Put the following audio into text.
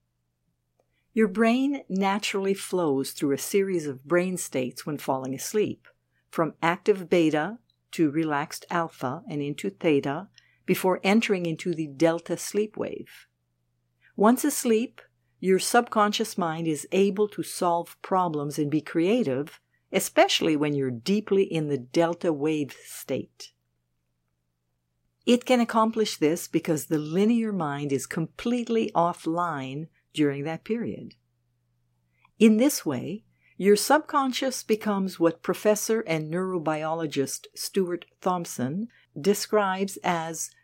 Your brain naturally flows through a series of brain states when falling asleep, from active beta to relaxed alpha and into theta, before entering into the delta sleep wave. Once asleep, your subconscious mind is able to solve problems and be creative, especially when you're deeply in the delta wave state. It can accomplish this because the linear mind is completely offline. During that period. In this way, your subconscious becomes what professor and neurobiologist Stuart Thompson describes as